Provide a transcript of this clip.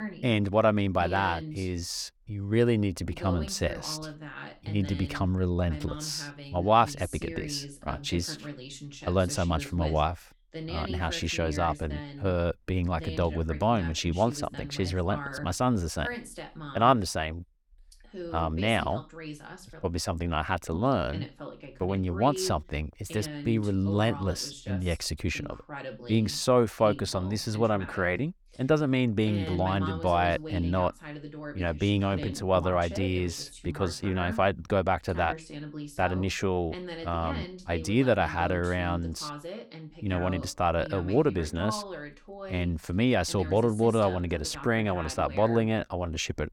And what I mean by that is you really need to become obsessed. You need to become relentless. My wife's epic at this, right? She's, I learned so much from my wife uh, and how she shows up and her being like a dog with a bone when she wants something. She's relentless. My son's the same. And I'm the same um, now. It's probably something that I had to learn. But when you want something, it's just be relentless in the execution of it. Being so focused on this is what I'm creating, and doesn't mean being blinded by it and not, you know, being open to other ideas. Because you know, if I go back to that, that initial um, idea that I had around, you know, wanting to start a, a water business, and for me, I saw bottled water. I want to get a spring. I want to start bottling it. I wanted to ship it,